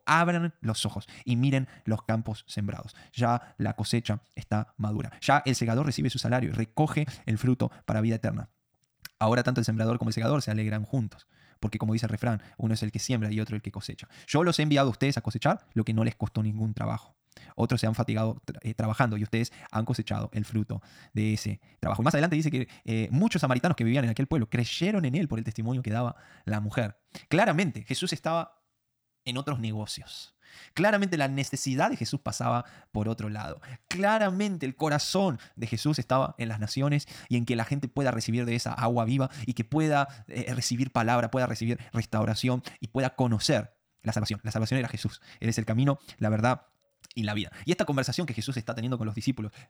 abran los ojos y miren los campos sembrados. Ya la cosecha está madura. Ya el segador recibe su salario y recoge el fruto para vida eterna. Ahora tanto el sembrador como el segador se alegran juntos, porque como dice el refrán, uno es el que siembra y otro el que cosecha. Yo los he enviado a ustedes a cosechar lo que no les costó ningún trabajo. Otros se han fatigado eh, trabajando y ustedes han cosechado el fruto de ese trabajo. Y más adelante dice que eh, muchos samaritanos que vivían en aquel pueblo creyeron en él por el testimonio que daba. La mujer. Claramente Jesús estaba en otros negocios. Claramente la necesidad de Jesús pasaba por otro lado. Claramente el corazón de Jesús estaba en las naciones y en que la gente pueda recibir de esa agua viva y que pueda eh, recibir palabra, pueda recibir restauración y pueda conocer la salvación la salvación era Jesús él es el camino la verdad y la vida y esta conversación que Jesús está teniendo con los discípulos